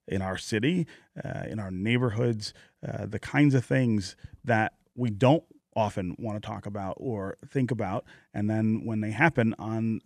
in our city, uh, in our neighborhoods, uh, the kinds of things that we don't. Often want to talk about or think about. And then when they happen on